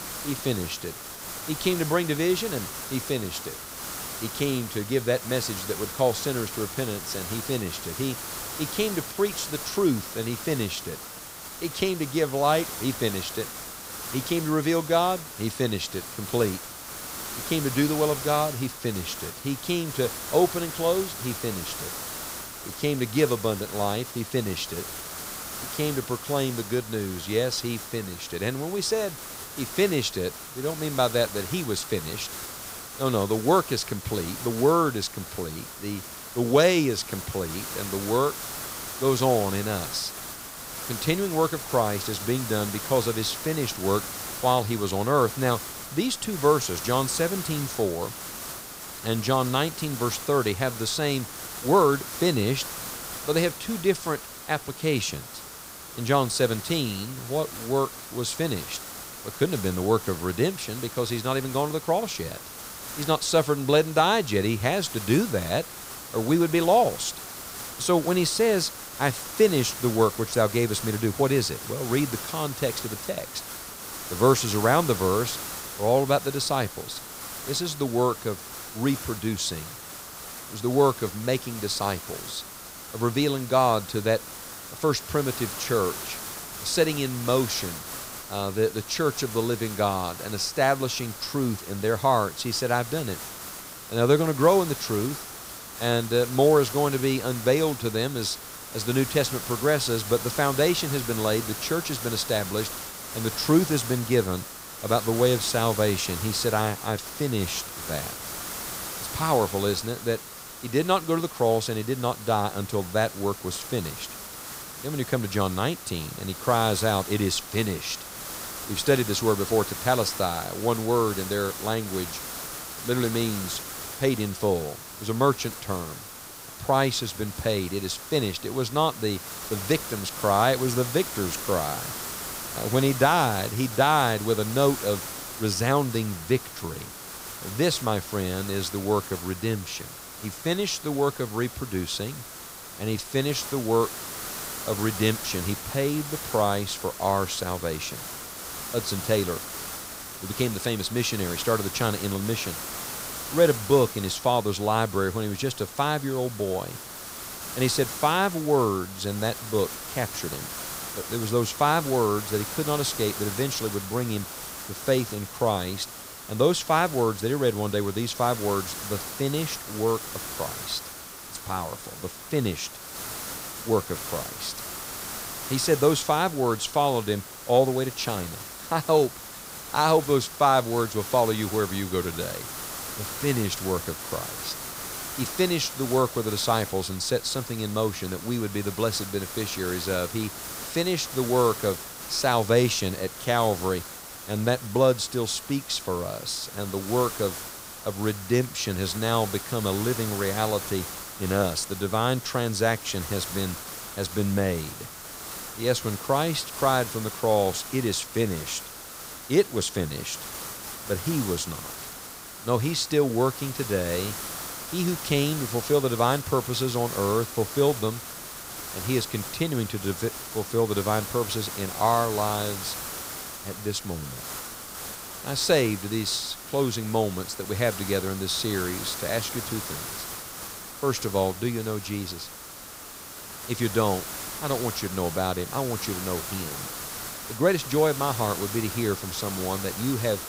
he finished it. He came to bring division and he finished it he came to give that message that would call sinners to repentance and he finished it he he came to preach the truth and he finished it he came to give light he finished it he came to reveal god he finished it complete he came to do the will of god he finished it he came to open and close he finished it he came to give abundant life he finished it he came to proclaim the good news yes he finished it and when we said he finished it we don't mean by that that he was finished no, no, the work is complete, the word is complete. The, the way is complete, and the work goes on in us. The continuing work of Christ is being done because of his finished work while He was on earth. Now these two verses, John 17:4 and John 19 verse 30, have the same word finished, but they have two different applications. In John 17, what work was finished? Well, it couldn't have been the work of redemption because he's not even gone to the cross yet. He's not suffered and bled and died yet. He has to do that, or we would be lost. So when he says, I finished the work which thou gavest me to do, what is it? Well, read the context of the text. The verses around the verse are all about the disciples. This is the work of reproducing, it was the work of making disciples, of revealing God to that first primitive church, of setting in motion. Uh, the, the church of the living God and establishing truth in their hearts. He said, I've done it. And now they're going to grow in the truth. And uh, more is going to be unveiled to them as, as the new Testament progresses. But the foundation has been laid. The church has been established and the truth has been given about the way of salvation. He said, I, I finished that. It's powerful, isn't it? That he did not go to the cross and he did not die until that work was finished. Then when you come to John 19 and he cries out, it is finished. We've studied this word before, totalistai, one word in their language. It literally means paid in full. It was a merchant term. The price has been paid, it is finished. It was not the, the victim's cry, it was the victor's cry. Uh, when he died, he died with a note of resounding victory. Now this, my friend, is the work of redemption. He finished the work of reproducing, and he finished the work of redemption. He paid the price for our salvation. Hudson Taylor, who became the famous missionary, started the China Inland mission, read a book in his father's library when he was just a five-year-old boy. And he said five words in that book captured him. There was those five words that he could not escape that eventually would bring him to faith in Christ. And those five words that he read one day were these five words the finished work of Christ. That's powerful. The finished work of Christ he said those five words followed him all the way to china i hope i hope those five words will follow you wherever you go today. the finished work of christ he finished the work with the disciples and set something in motion that we would be the blessed beneficiaries of he finished the work of salvation at calvary and that blood still speaks for us and the work of, of redemption has now become a living reality in us the divine transaction has been has been made. Yes, when Christ cried from the cross, It is finished, it was finished, but He was not. No, He's still working today. He who came to fulfill the divine purposes on earth fulfilled them, and He is continuing to defi- fulfill the divine purposes in our lives at this moment. I saved these closing moments that we have together in this series to ask you two things. First of all, do you know Jesus? If you don't, I don't want you to know about him. I want you to know him. The greatest joy of my heart would be to hear from someone that you have